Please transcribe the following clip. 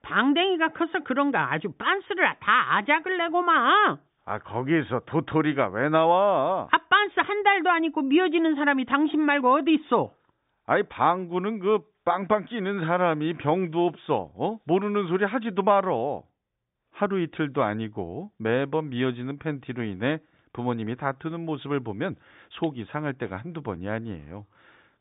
방댕이가 커서 그런가 아주 빤스를 다 아작을 내고만 아거기서 도토리가 왜 나와 아반스한 달도 아니고 미어지는 사람이 당신 말고 어디 있어 아이 방구는 그 빵빵 끼는 사람이 병도 없어 어? 모르는 소리 하지도 말어 하루 이틀도 아니고 매번 미어지는 팬티로 인해 부모님이 다투는 모습을 보면 속이 상할 때가 한두 번이 아니에요